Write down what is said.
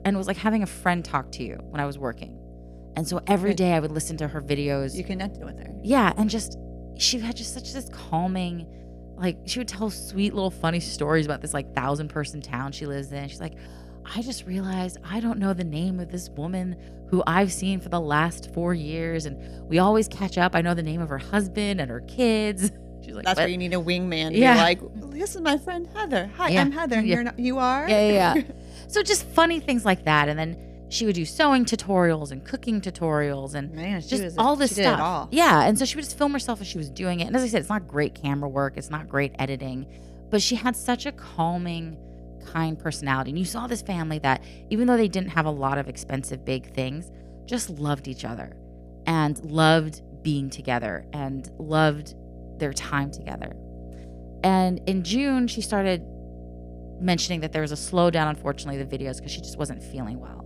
and it was like having a friend talk to you when I was working. And so every day I would listen to her videos. You connected with her, yeah, and just she had just such this calming. Like she would tell sweet little funny stories about this like thousand person town she lives in. She's like, I just realized I don't know the name of this woman who I've seen for the last four years, and we always catch up. I know the name of her husband and her kids. She's like, that's what? where you need a wingman. Yeah, like well, this is my friend Heather. Hi, yeah. I'm Heather. And yeah. You're not, you are. Yeah, yeah. yeah. so just funny things like that, and then. She would do sewing tutorials and cooking tutorials and just all this stuff. Yeah. And so she would just film herself as she was doing it. And as I said, it's not great camera work, it's not great editing, but she had such a calming, kind personality. And you saw this family that, even though they didn't have a lot of expensive big things, just loved each other and loved being together and loved their time together. And in June, she started mentioning that there was a slowdown, unfortunately, the videos, because she just wasn't feeling well.